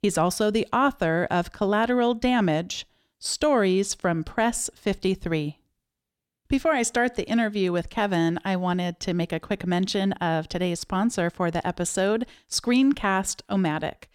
He's also the author of Collateral Damage Stories from Press 53. Before I start the interview with Kevin, I wanted to make a quick mention of today's sponsor for the episode Screencast Omatic.